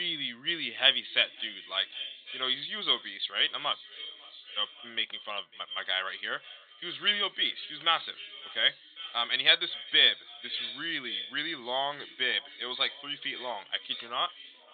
really heavy set dude like you know he's he was obese right i'm not up making fun of my, my guy right here he was really obese he was massive okay um, and he had this bib this really really long bib it was like three feet long i kid you not